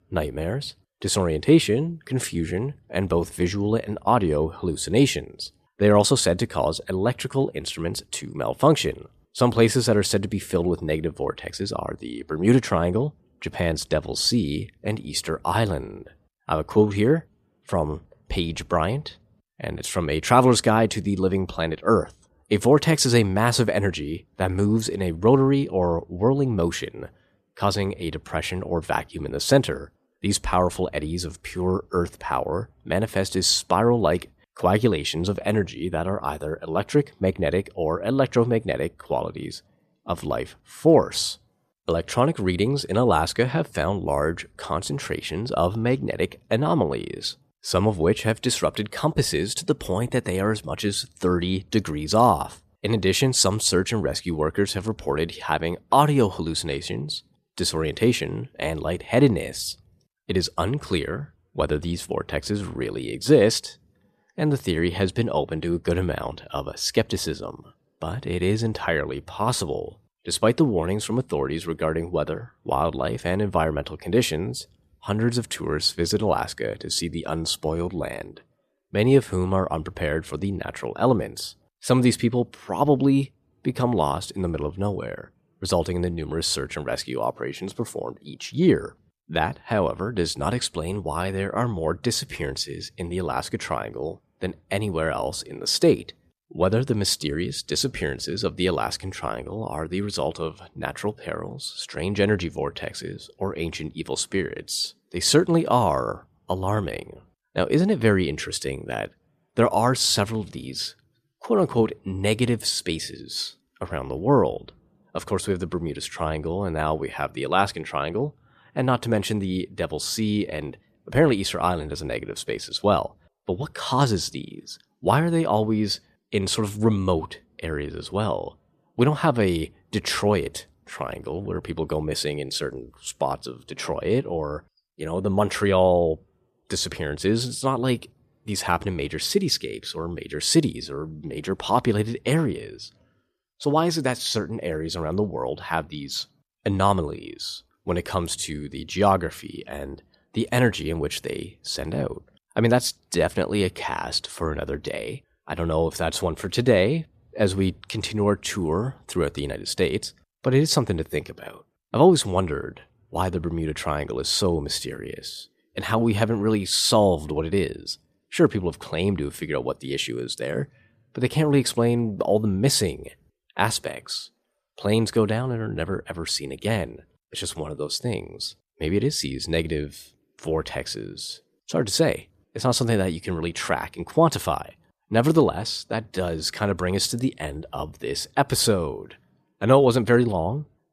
nightmares, disorientation, confusion, and both visual and audio hallucinations. They are also said to cause electrical instruments to malfunction. Some places that are said to be filled with negative vortexes are the Bermuda Triangle. Japan's Devil Sea and Easter Island. I have a quote here from Paige Bryant, and it's from A Traveler's Guide to the Living Planet Earth. A vortex is a mass of energy that moves in a rotary or whirling motion, causing a depression or vacuum in the center. These powerful eddies of pure earth power manifest as spiral like coagulations of energy that are either electric, magnetic, or electromagnetic qualities of life force. Electronic readings in Alaska have found large concentrations of magnetic anomalies, some of which have disrupted compasses to the point that they are as much as 30 degrees off. In addition, some search and rescue workers have reported having audio hallucinations, disorientation, and lightheadedness. It is unclear whether these vortexes really exist, and the theory has been open to a good amount of skepticism, but it is entirely possible. Despite the warnings from authorities regarding weather, wildlife, and environmental conditions, hundreds of tourists visit Alaska to see the unspoiled land, many of whom are unprepared for the natural elements. Some of these people probably become lost in the middle of nowhere, resulting in the numerous search and rescue operations performed each year. That, however, does not explain why there are more disappearances in the Alaska Triangle than anywhere else in the state. Whether the mysterious disappearances of the Alaskan Triangle are the result of natural perils, strange energy vortexes, or ancient evil spirits, they certainly are alarming. Now, isn't it very interesting that there are several of these quote-unquote negative spaces around the world? Of course we have the Bermuda Triangle, and now we have the Alaskan Triangle, and not to mention the Devil's Sea, and apparently Easter Island is a negative space as well. But what causes these? Why are they always in sort of remote areas as well. We don't have a Detroit triangle where people go missing in certain spots of Detroit or, you know, the Montreal disappearances. It's not like these happen in major cityscapes or major cities or major populated areas. So, why is it that certain areas around the world have these anomalies when it comes to the geography and the energy in which they send out? I mean, that's definitely a cast for another day i don't know if that's one for today as we continue our tour throughout the united states but it is something to think about i've always wondered why the bermuda triangle is so mysterious and how we haven't really solved what it is sure people have claimed to have figured out what the issue is there but they can't really explain all the missing aspects planes go down and are never ever seen again it's just one of those things maybe it is these negative vortexes it's hard to say it's not something that you can really track and quantify nevertheless that does kind of bring us to the end of this episode i know it wasn't very long